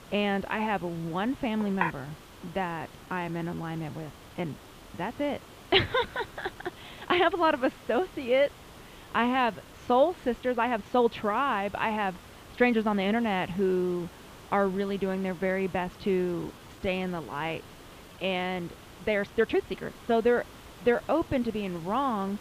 and i have one family member that i am in alignment with and that's it i have a lot of associates i have soul sisters i have soul tribe i have strangers on the internet who are really doing their very best to stay in the light and they're, they're truth seekers. So they're, they're open to being wrong